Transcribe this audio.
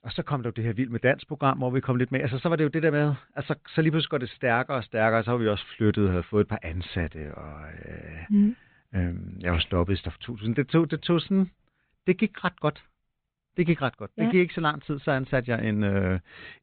Og så kom der jo det her vild med dansprogram, hvor vi kom lidt med. Altså, så var det jo det der med, altså så lige pludselig går det stærkere og stærkere. Og så har vi også flyttet, og havde fået et par ansatte, og øh, mm. øh, jeg var stoppet i Stoffet 2000. Det, tog, det, tog sådan, det gik ret godt. Det gik ret godt. Ja. Det gik ikke så lang tid, så ansatte jeg en,